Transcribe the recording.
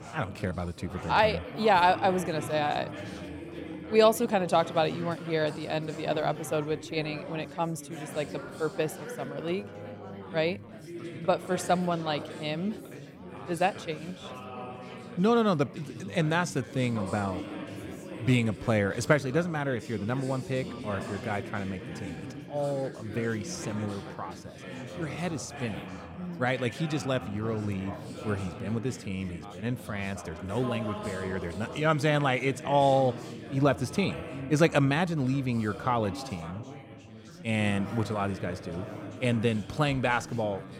I don't care about the two for thirteen. I yeah, I, I was gonna say I. We also kind of talked about it. You weren't here at the end of the other episode with Channing when it comes to just like the purpose of summer league, right? But for someone like him, does that change? No, no, no. The and that's the thing about. Being a player, especially, it doesn't matter if you're the number one pick or if you're a guy trying to make the team. It's all a very similar process. Your head is spinning, mm-hmm. right? Like he just left Euro League, where he's been with his team. He's been in France. There's no language barrier. There's not. You know what I'm saying? Like it's all. He left his team. It's like imagine leaving your college team, and which a lot of these guys do, and then playing basketball a